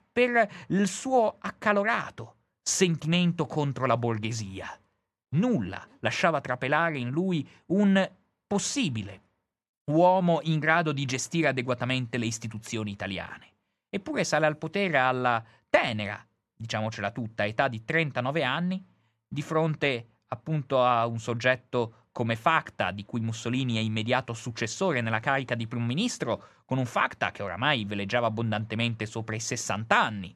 per il suo accalorato. Sentimento contro la borghesia. Nulla lasciava trapelare in lui un possibile uomo in grado di gestire adeguatamente le istituzioni italiane. Eppure sale al potere alla tenera, diciamocela tutta, età di 39 anni, di fronte appunto a un soggetto come Facta, di cui Mussolini è immediato successore nella carica di primo ministro, con un Facta che oramai veleggiava abbondantemente sopra i 60 anni.